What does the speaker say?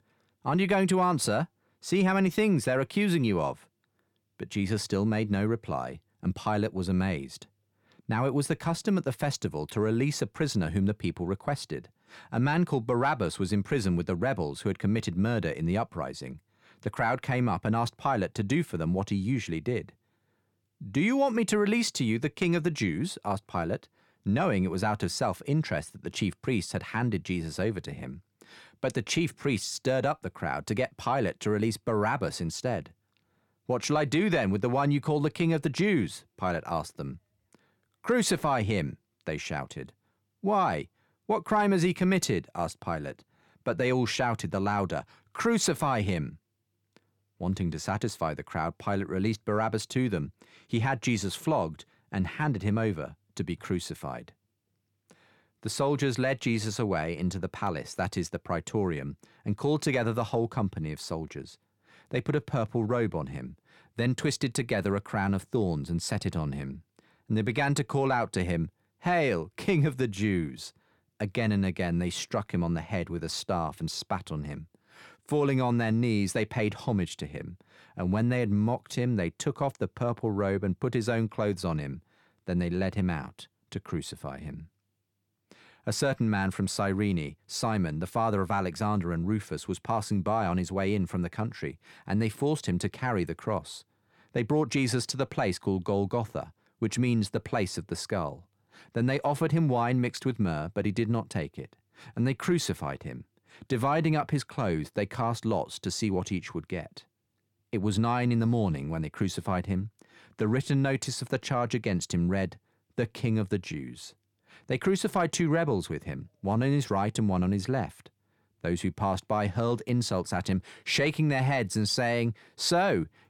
Aren't you going to answer? See how many things they're accusing you of. But Jesus still made no reply, and Pilate was amazed. Now it was the custom at the festival to release a prisoner whom the people requested. A man called Barabbas was in prison with the rebels who had committed murder in the uprising. The crowd came up and asked Pilate to do for them what he usually did. Do you want me to release to you the king of the Jews? asked Pilate. Knowing it was out of self interest that the chief priests had handed Jesus over to him. But the chief priests stirred up the crowd to get Pilate to release Barabbas instead. What shall I do then with the one you call the king of the Jews? Pilate asked them. Crucify him, they shouted. Why? What crime has he committed? asked Pilate. But they all shouted the louder. Crucify him! Wanting to satisfy the crowd, Pilate released Barabbas to them. He had Jesus flogged and handed him over. To be crucified. The soldiers led Jesus away into the palace, that is, the praetorium, and called together the whole company of soldiers. They put a purple robe on him, then twisted together a crown of thorns and set it on him. And they began to call out to him, Hail, King of the Jews! Again and again they struck him on the head with a staff and spat on him. Falling on their knees, they paid homage to him. And when they had mocked him, they took off the purple robe and put his own clothes on him. And they led him out to crucify him. A certain man from Cyrene, Simon, the father of Alexander and Rufus, was passing by on his way in from the country, and they forced him to carry the cross. They brought Jesus to the place called Golgotha, which means the place of the skull. Then they offered him wine mixed with myrrh, but he did not take it. And they crucified him. Dividing up his clothes, they cast lots to see what each would get. It was nine in the morning when they crucified him. The written notice of the charge against him read, The King of the Jews. They crucified two rebels with him, one on his right and one on his left. Those who passed by hurled insults at him, shaking their heads and saying, So,